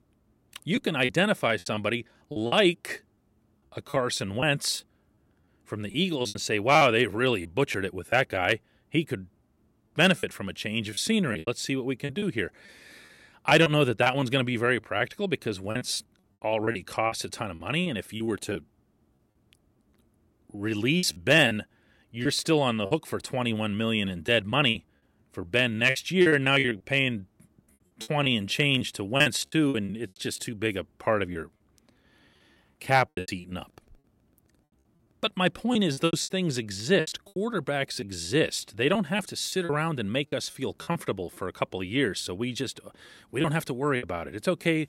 You can identify somebody like a Carson Wentz from the Eagles and say wow they really butchered it with that guy. He could benefit from a change of scenery. Let's see what we can do here. I don't know that that one's going to be very practical because Wentz already cost a ton of money and if you were to release Ben, you're still on the hook for 21 million in dead money for Ben next year and now you're paying 20 and change to Wentz too and it's just too big a part of your Cap that's eaten up. But my point is, those things exist. Quarterbacks exist. They don't have to sit around and make us feel comfortable for a couple of years. So we just, we don't have to worry about it. It's okay